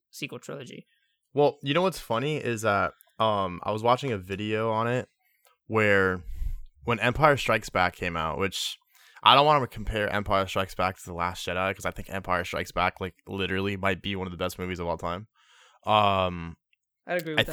sequel trilogy well you know what's funny is that um i was watching a video on it where, when Empire Strikes Back came out, which I don't want to compare Empire Strikes Back to the Last Jedi because I think Empire Strikes Back, like literally, might be one of the best movies of all time. Um, agree with I agree. That. I